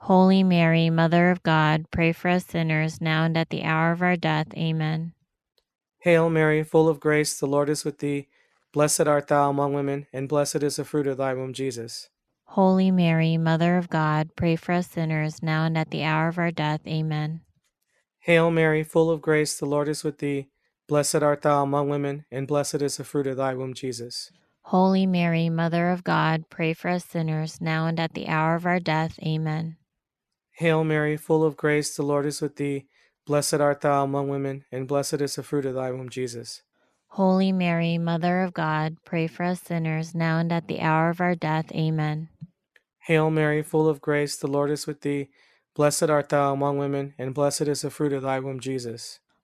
Holy Mary, Mother of God, pray for us sinners, now and at the hour of our death. Amen. Hail Mary, full of grace, the Lord is with thee. Blessed art thou among women, and blessed is the fruit of thy womb, Jesus. Holy Mary, Mother of God, pray for us sinners, now and at the hour of our death. Amen. Hail Mary, full of grace, the Lord is with thee. Blessed art thou among women, and blessed is the fruit of thy womb, Jesus. Holy Mary, Mother of God, pray for us sinners, now and at the hour of our death. Amen. Hail Mary, full of grace, the Lord is with thee. Blessed art thou among women, and blessed is the fruit of thy womb, Jesus. Holy Mary, Mother of God, pray for us sinners, now and at the hour of our death. Amen. Hail Mary, full of grace, the Lord is with thee. Blessed art thou among women, and blessed is the fruit of thy womb, Jesus.